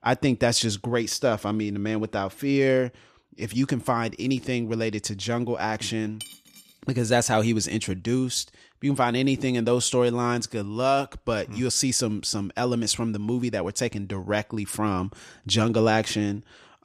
I think that's just great stuff. I mean, the Man Without Fear. If you can find anything related to Jungle Action, because that's how he was introduced. If you can find anything in those storylines, good luck. But mm-hmm. you'll see some some elements from the movie that were taken directly from Jungle Action